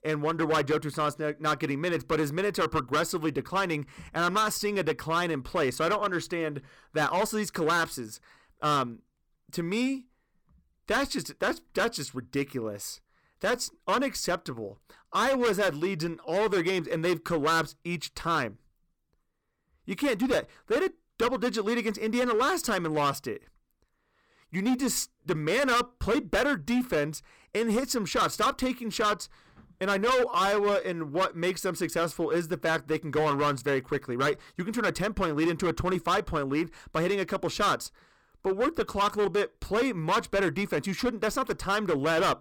and wonder why Joe Toussaint's not getting minutes, but his minutes are progressively declining, and I'm not seeing a decline in play. So I don't understand that. Also these collapses. Um to me, that's just that's that's just ridiculous. That's unacceptable. I was had leads in all their games and they've collapsed each time. You can't do that. They had a double digit lead against Indiana last time and lost it. You need to man up, play better defense, and hit some shots. Stop taking shots. And I know Iowa and what makes them successful is the fact that they can go on runs very quickly, right? You can turn a 10 point lead into a 25 point lead by hitting a couple shots. But work the clock a little bit, play much better defense. You shouldn't, that's not the time to let up.